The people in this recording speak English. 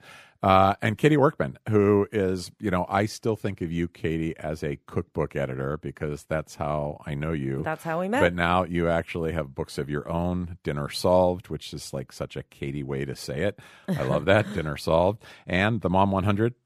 uh, and Katie Workman, who is, you know, I still think of you, Katie, as a cookbook editor because that's how I know you. That's how we met. But now you actually have books of your own, Dinner Solved, which is like such a Katie way to say it. I love that Dinner Solved and the Mom One Hundred